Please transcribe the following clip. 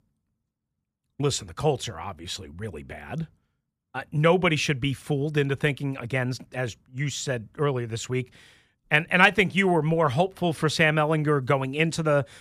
listen, the Colts are obviously really bad. Uh, nobody should be fooled into thinking. Again, as you said earlier this week. And, and I think you were more hopeful for Sam Ellinger going into the